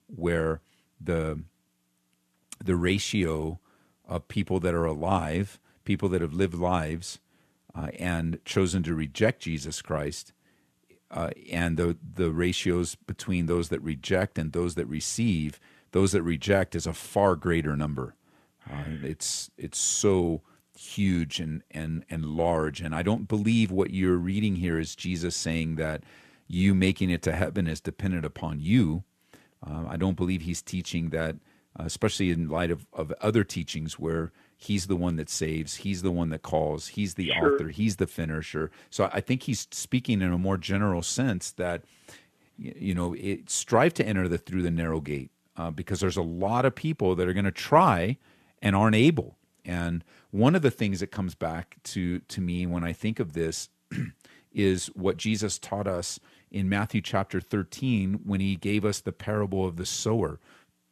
Where the, the ratio of people that are alive, people that have lived lives, uh, and chosen to reject Jesus Christ, uh, and the the ratios between those that reject and those that receive, those that reject is a far greater number. Uh, it's it's so huge and, and and large. And I don't believe what you're reading here is Jesus saying that. You making it to heaven is dependent upon you. Uh, I don't believe he's teaching that, uh, especially in light of, of other teachings where he's the one that saves, he's the one that calls, he's the sure. author, he's the finisher. So I think he's speaking in a more general sense that, you know, it, strive to enter the, through the narrow gate uh, because there's a lot of people that are going to try and aren't able. And one of the things that comes back to to me when I think of this is what Jesus taught us. In Matthew chapter 13, when he gave us the parable of the sower,